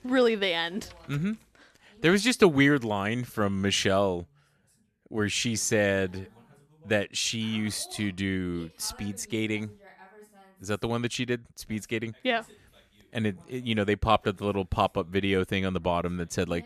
really the end. Mm-hmm. There was just a weird line from Michelle where she said that she used to do speed skating. Is that the one that she did speed skating? Yeah. And it, it you know they popped up the little pop-up video thing on the bottom that said